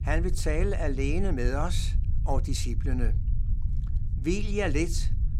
Han vil tale alene med os og disciplene. Vil jeg lidt,